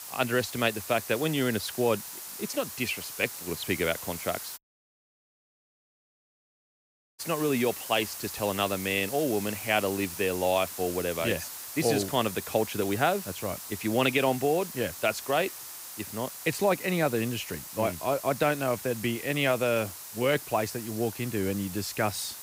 underestimate the fact that when you're in a squad, it's not disrespectful to speak about contracts, no. it's not really your place to tell another man or woman how to live their life or whatever. Yeah. This or, is kind of the culture that we have. That's right. If you want to get on board, yeah. that's great. If not It's like any other industry. Like, mm. I, I don't know if there'd be any other workplace that you walk into and you discuss